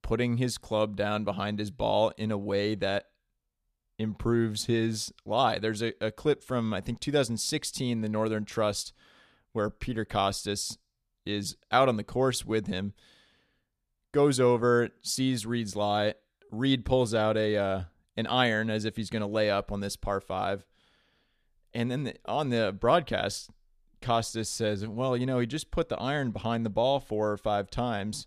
putting his club down behind his ball in a way that improves his lie. there's a, a clip from, i think, 2016, the northern trust. Where Peter Costas is out on the course with him. Goes over, sees Reed's lie. Reed pulls out a uh, an iron as if he's going to lay up on this par five, and then the, on the broadcast, Costas says, "Well, you know, he just put the iron behind the ball four or five times,